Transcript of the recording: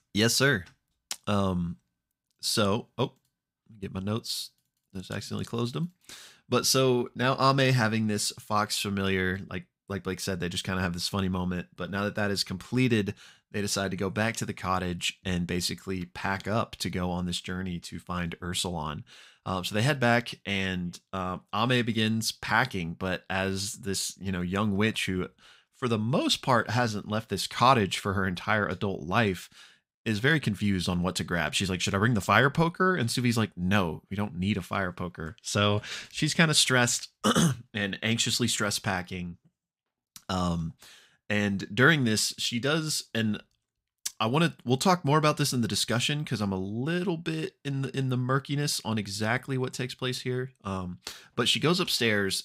yes sir um so oh get my notes I just accidentally closed them but so now Ame having this fox familiar like like like said they just kind of have this funny moment but now that that is completed they decide to go back to the cottage and basically pack up to go on this journey to find ursulon uh, so they head back and uh, ame begins packing but as this you know young witch who for the most part hasn't left this cottage for her entire adult life is very confused on what to grab she's like should i bring the fire poker and suvi's like no we don't need a fire poker so she's kind of stressed and anxiously stress packing um and during this she does an I want to we'll talk more about this in the discussion cuz I'm a little bit in the in the murkiness on exactly what takes place here um, but she goes upstairs